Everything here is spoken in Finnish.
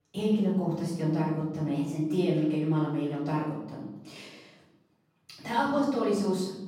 henkilökohtaisesti on tarkoittanut ja sen tien, mikä Jumala meille on tarkoittanut. Tämä apostolisuus